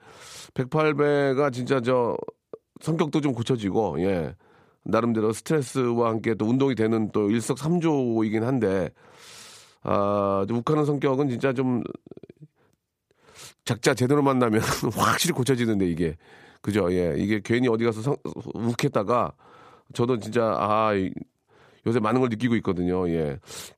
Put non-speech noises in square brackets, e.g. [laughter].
108배가 진짜 저 성격도 좀 고쳐지고, 예. 나름대로 스트레스와 함께 또 운동이 되는 또 일석삼조이긴 한데, 아, 욱하는 성격은 진짜 좀, 작자 제대로 만나면 [laughs] 확실히 고쳐지는데, 이게. 그죠, 예. 이게 괜히 어디 가서 욱겠다가 저도 진짜, 아, 요새 많은 걸 느끼고 있거든요, 예.